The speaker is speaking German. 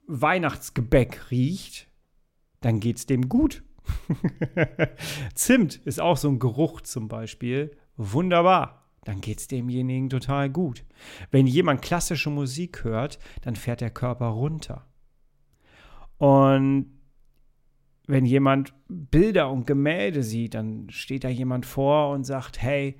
Weihnachtsgebäck riecht, dann geht es dem gut. Zimt ist auch so ein Geruch zum Beispiel. Wunderbar, dann geht es demjenigen total gut. Wenn jemand klassische Musik hört, dann fährt der Körper runter. Und wenn jemand Bilder und Gemälde sieht, dann steht da jemand vor und sagt, hey,